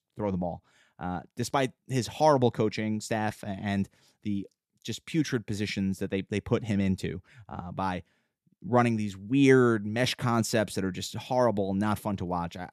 throw the ball. Uh, despite his horrible coaching staff and the just putrid positions that they, they put him into uh, by running these weird mesh concepts that are just horrible, not fun to watch. I,